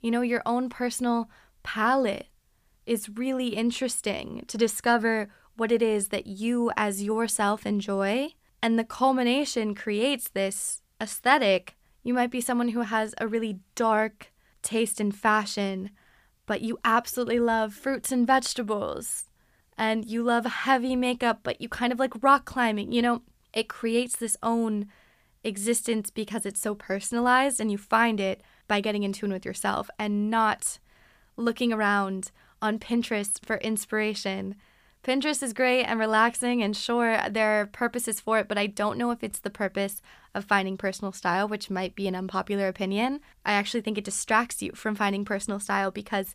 you know, your own personal palette is really interesting to discover what it is that you as yourself enjoy. And the culmination creates this aesthetic. You might be someone who has a really dark taste in fashion, but you absolutely love fruits and vegetables, and you love heavy makeup, but you kind of like rock climbing, you know it creates this own existence because it's so personalized and you find it by getting in tune with yourself and not looking around on Pinterest for inspiration. Pinterest is great and relaxing and sure there are purposes for it, but I don't know if it's the purpose of finding personal style, which might be an unpopular opinion. I actually think it distracts you from finding personal style because